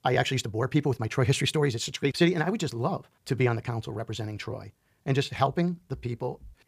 I actually used to bore people with my Troy history stories. It's such a great city. And I would just love to be on the council representing Troy and just helping the people.